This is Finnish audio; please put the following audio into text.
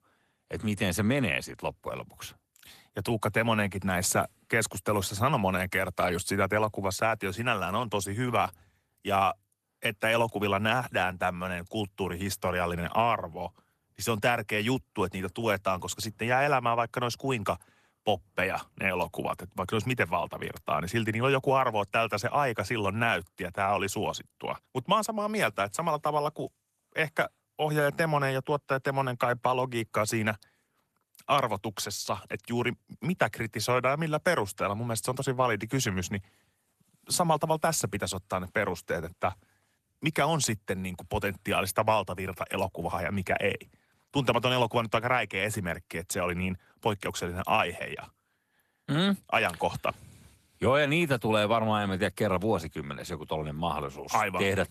että miten se menee sitten loppujen lopuksi ja Tuukka Temonenkin näissä keskusteluissa sanoi moneen kertaan just sitä, että elokuvasäätiö sinällään on tosi hyvä ja että elokuvilla nähdään tämmöinen kulttuurihistoriallinen arvo, niin se on tärkeä juttu, että niitä tuetaan, koska sitten jää elämään vaikka nois kuinka poppeja ne elokuvat, vaikka olisi miten valtavirtaa, niin silti niillä on joku arvo, että tältä se aika silloin näytti ja tämä oli suosittua. Mutta mä oon samaa mieltä, että samalla tavalla kuin ehkä ohjaaja Temonen ja tuottaja Temonen kaipaa logiikkaa siinä, arvotuksessa, että juuri mitä kritisoidaan ja millä perusteella. Mun mielestä se on tosi validi kysymys, niin samalla tavalla tässä pitäisi ottaa ne perusteet, että mikä on sitten niin kuin potentiaalista valtavirta elokuvaa ja mikä ei. Tuntematon elokuva on aika räikeä esimerkki, että se oli niin poikkeuksellinen aihe ja mm. ajankohta. Joo, ja niitä tulee varmaan, en tiedä, kerran vuosikymmenessä joku tollainen mahdollisuus Aivan. tehdä